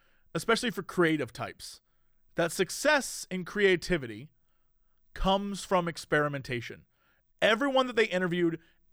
especially for creative types, that success in creativity comes from experimentation. Everyone that they interviewed,